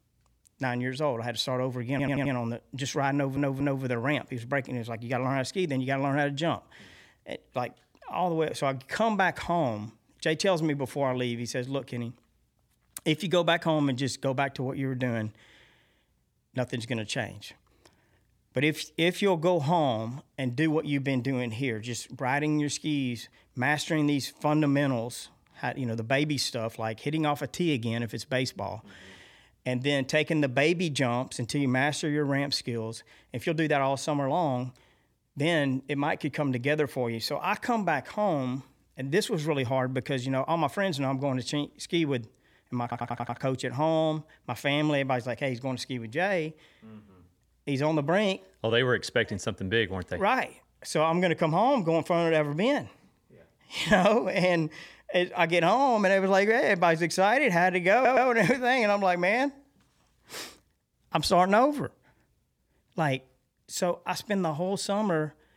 nine years old. I had to start over again on the, just riding over the ramp. He was breaking. He was like, you got to learn how to ski. Then you got to learn how to jump. It, like, all the way, so I come back home. Jay tells me before I leave, he says, "Look, Kenny, if you go back home and just go back to what you were doing, nothing's going to change. But if if you'll go home and do what you've been doing here, just riding your skis, mastering these fundamentals, how, you know, the baby stuff like hitting off a tee again if it's baseball, and then taking the baby jumps until you master your ramp skills. If you'll do that all summer long." Then it might could come together for you. So I come back home, and this was really hard because you know all my friends know I'm going to ch- ski with and my coach at home, my family. Everybody's like, "Hey, he's going to ski with Jay. Mm-hmm. He's on the brink." Oh, well, they were expecting something big, weren't they? Right. So I'm going to come home, going further than ever been. Yeah. You know, and as I get home, and it was like hey, everybody's excited. how to go and everything? And I'm like, man, I'm starting over. Like, so I spend the whole summer.